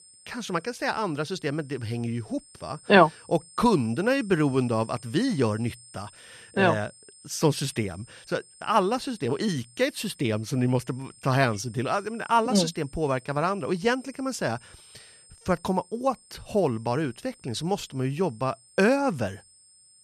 kanske man kan säga andra system, men det hänger ju ihop. Va? Ja. Och kunderna är beroende av att vi gör nytta ja. eh, som system. Så alla system och Ica är ett system som ni måste ta hänsyn till. Alla mm. system påverkar varandra. och Egentligen kan man säga för att komma åt hållbar utveckling så måste man ju jobba över